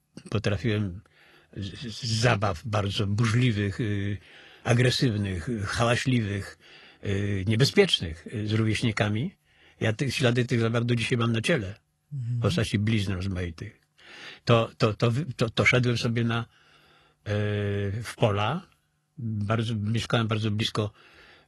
potrafiłem z, z, z zabaw bardzo burzliwych, y, agresywnych, y, hałaśliwych, y, niebezpiecznych y, z rówieśnikami. Ja tych, ślady tych zabaw do dzisiaj mam na ciele mhm. w postaci blizn rozmaitych. To, to, to, to, to szedłem sobie na. W pola, bardzo, mieszkałem bardzo blisko